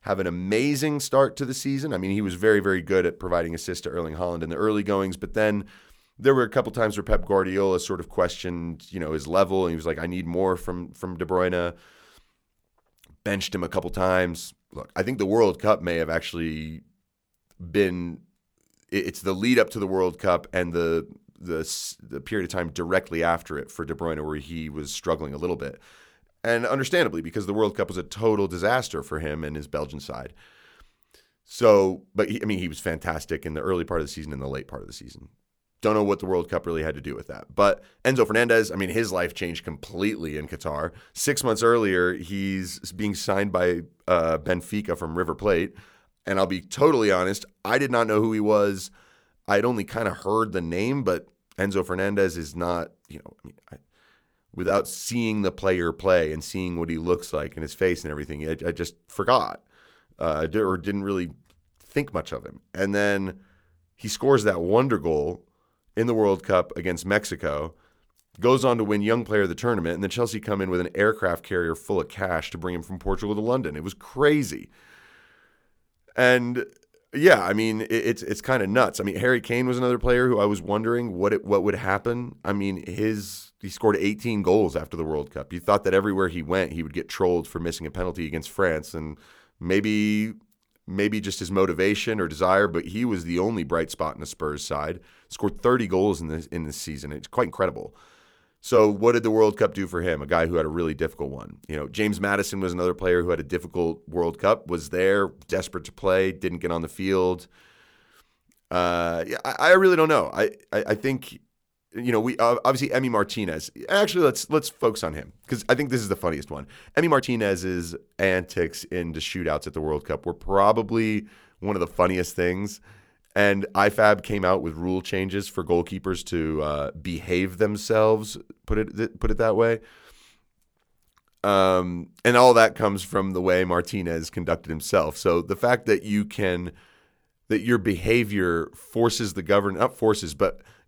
have an amazing start to the season. I mean, he was very very good at providing assists to Erling Holland in the early goings, but then there were a couple times where Pep Guardiola sort of questioned, you know, his level, and he was like, "I need more from from De Bruyne." Benched him a couple times look i think the world cup may have actually been it's the lead up to the world cup and the, the the period of time directly after it for de bruyne where he was struggling a little bit and understandably because the world cup was a total disaster for him and his belgian side so but he, i mean he was fantastic in the early part of the season and the late part of the season don't know what the world cup really had to do with that but enzo fernandez i mean his life changed completely in qatar 6 months earlier he's being signed by uh, Benfica from River Plate. And I'll be totally honest, I did not know who he was. I'd only kind of heard the name, but Enzo Fernandez is not, you know, I mean, I, without seeing the player play and seeing what he looks like in his face and everything, I, I just forgot uh, I did, or didn't really think much of him. And then he scores that wonder goal in the World Cup against Mexico. Goes on to win Young Player of the Tournament, and then Chelsea come in with an aircraft carrier full of cash to bring him from Portugal to London. It was crazy. And yeah, I mean it, it's, it's kind of nuts. I mean Harry Kane was another player who I was wondering what it, what would happen. I mean his he scored 18 goals after the World Cup. You thought that everywhere he went he would get trolled for missing a penalty against France, and maybe maybe just his motivation or desire. But he was the only bright spot in the Spurs side. Scored 30 goals in the in season. It's quite incredible. So what did the World Cup do for him? A guy who had a really difficult one. You know, James Madison was another player who had a difficult World Cup. Was there desperate to play? Didn't get on the field. Uh, yeah, I, I really don't know. I, I, I think, you know, we obviously Emmy Martinez. Actually, let's let's focus on him because I think this is the funniest one. Emmy Martinez's antics in the shootouts at the World Cup were probably one of the funniest things. And IFAB came out with rule changes for goalkeepers to uh, behave themselves. Put it th- put it that way, um, and all that comes from the way Martinez conducted himself. So the fact that you can that your behavior forces the governing not forces but